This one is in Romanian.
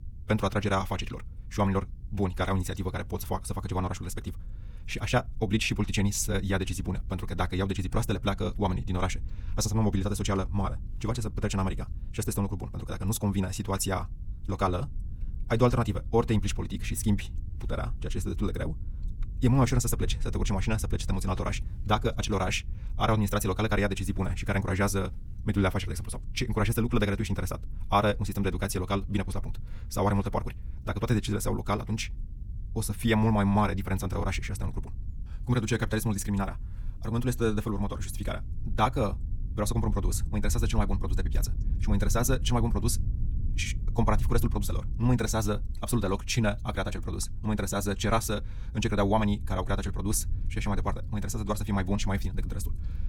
pentru atragerea afacerilor și oamenilor buni care au inițiativă, care pot să facă ceva în orașul respectiv. Și așa obligi și politicienii să ia decizii bune, pentru că dacă iau decizii proaste, le pleacă oamenii din orașe. Asta înseamnă o mobilitate socială mare. Ceva ce să petreci în America. Și asta este un lucru bun, pentru că dacă nu-ți convine situația locală, ai două alternative. Ori te implici politic și schimbi puterea, ceea ce este destul de greu. E mult mai ușor însă să pleci, să te urci în mașină, să pleci să te muți în alt oraș, dacă acel oraș are o administrație locală care ia decizii bune și care încurajează mediul de afaceri, de exemplu, sau ce încurajează lucrurile de care tu ești interesat. Are un sistem de educație local bine pus la punct sau are multe parcuri. Dacă toate deciziile se au local, atunci o să fie mult mai mare diferența între orașe și asta e un lucru bun. Cum reduce capitalismul discriminarea? Argumentul este de felul următor, justificarea. Dacă vreau să cumpăr un produs, mă interesează cel mai bun produs de pe piață și mă interesează cel mai bun produs comparativ cu restul produselor. Nu mă interesează absolut deloc cine a creat acel produs. Nu mă interesează ce rasă în ce credeau oamenii care au creat acel produs și așa mai departe. Mă interesează doar să fiu mai bun și mai ieftin decât restul.